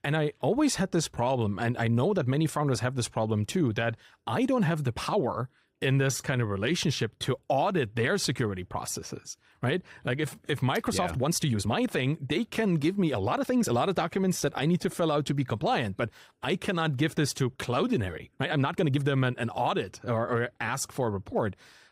And I always had this problem. And I know that many founders have this problem too that I don't have the power. In this kind of relationship to audit their security processes, right? Like if, if Microsoft yeah. wants to use my thing, they can give me a lot of things, a lot of documents that I need to fill out to be compliant, but I cannot give this to Cloudinary, right? I'm not gonna give them an, an audit or, or ask for a report.